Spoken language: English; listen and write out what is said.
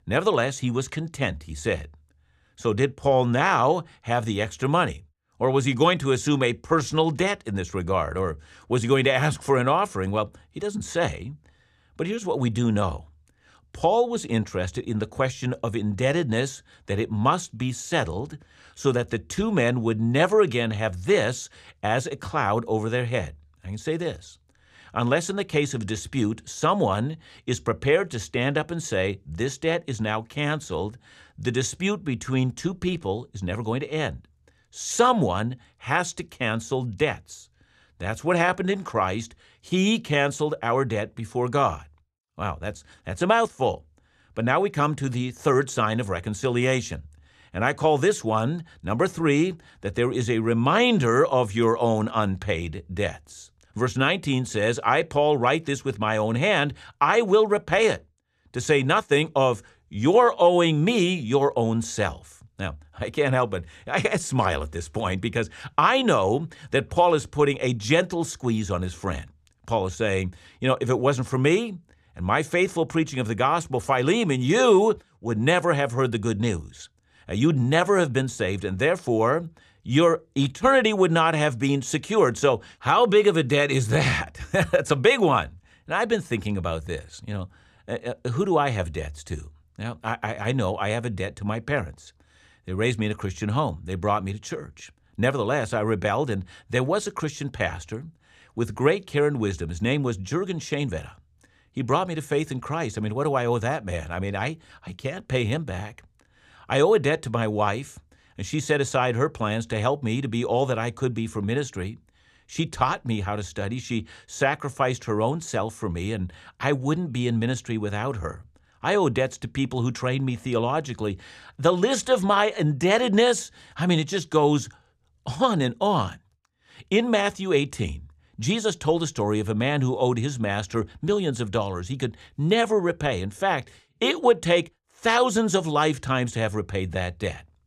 nevertheless he was content he said so did paul now have the extra money or was he going to assume a personal debt in this regard or was he going to ask for an offering well he doesn't say but here's what we do know Paul was interested in the question of indebtedness, that it must be settled so that the two men would never again have this as a cloud over their head. I can say this. Unless in the case of dispute, someone is prepared to stand up and say, "This debt is now cancelled, the dispute between two people is never going to end. Someone has to cancel debts. That's what happened in Christ. He canceled our debt before God. Wow, that's, that's a mouthful. But now we come to the third sign of reconciliation. And I call this one, number three, that there is a reminder of your own unpaid debts. Verse 19 says, I, Paul, write this with my own hand, I will repay it, to say nothing of your owing me your own self. Now, I can't help but I smile at this point because I know that Paul is putting a gentle squeeze on his friend. Paul is saying, You know, if it wasn't for me, and My faithful preaching of the gospel, Philemon, you would never have heard the good news. Uh, you'd never have been saved, and therefore your eternity would not have been secured. So, how big of a debt is that? That's a big one. And I've been thinking about this. You know, uh, uh, who do I have debts to? Now, I, I, I know I have a debt to my parents. They raised me in a Christian home. They brought me to church. Nevertheless, I rebelled, and there was a Christian pastor with great care and wisdom. His name was Jürgen Schneewetter. He brought me to faith in Christ. I mean, what do I owe that man? I mean, I, I can't pay him back. I owe a debt to my wife, and she set aside her plans to help me to be all that I could be for ministry. She taught me how to study. She sacrificed her own self for me, and I wouldn't be in ministry without her. I owe debts to people who trained me theologically. The list of my indebtedness, I mean, it just goes on and on. In Matthew 18, Jesus told the story of a man who owed his master millions of dollars he could never repay. In fact, it would take thousands of lifetimes to have repaid that debt.